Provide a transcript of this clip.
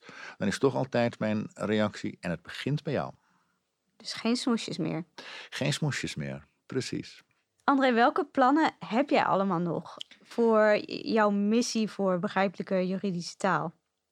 dan is toch altijd mijn reactie: en het begint bij jou. Dus geen smoesjes meer. Geen smoesjes meer, precies. André, welke plannen heb jij allemaal nog voor jouw missie voor begrijpelijke juridische taal?